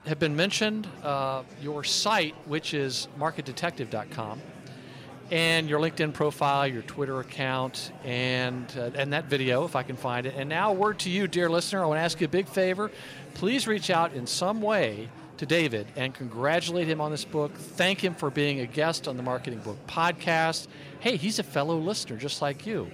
have been mentioned uh, your site which is marketdetective.com and your linkedin profile your twitter account and uh, and that video if i can find it and now a word to you dear listener i want to ask you a big favor please reach out in some way to david and congratulate him on this book thank him for being a guest on the marketing book podcast hey he's a fellow listener just like you